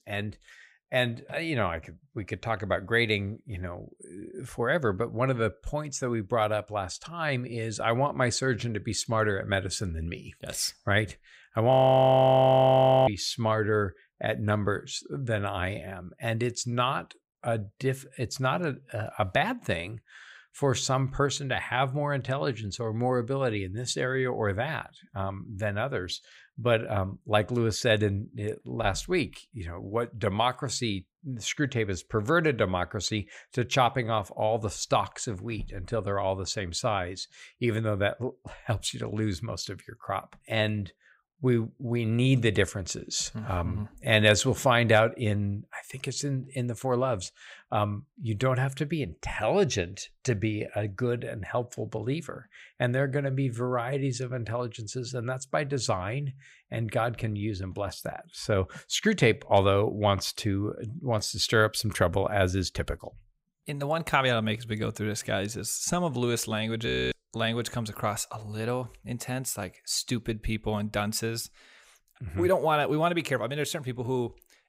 and and uh, you know, I could we could talk about grading, you know, forever. But one of the points that we brought up last time is I want my surgeon to be smarter at medicine than me. Yes, right. I want be smarter at numbers than I am, and it's not. A diff, it's not a, a bad thing for some person to have more intelligence or more ability in this area or that um, than others. But um, like Lewis said in it last week, you know what democracy the screw tape has perverted democracy to chopping off all the stalks of wheat until they're all the same size, even though that l- helps you to lose most of your crop and. We, we need the differences, um, mm-hmm. and as we'll find out in I think it's in, in the four loves, um, you don't have to be intelligent to be a good and helpful believer, and there are going to be varieties of intelligences, and that's by design, and God can use and bless that. So screw tape, although wants to wants to stir up some trouble as is typical. In the one caveat I will make as we go through this, guys, is some of Lewis' languages language comes across a little intense, like stupid people and dunces. Mm-hmm. We don't want to We want to be careful. I mean, there's certain people who